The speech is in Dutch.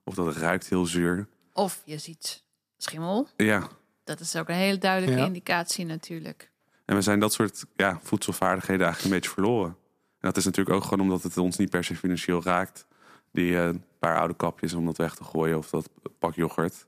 of dat ruikt heel zuur. Of je ziet schimmel. Ja. Dat is ook een hele duidelijke ja. indicatie, natuurlijk. En we zijn dat soort ja, voedselvaardigheden eigenlijk een beetje verloren. En dat is natuurlijk ook gewoon omdat het ons niet per se financieel raakt, die uh, paar oude kapjes om dat weg te gooien of dat pak yoghurt.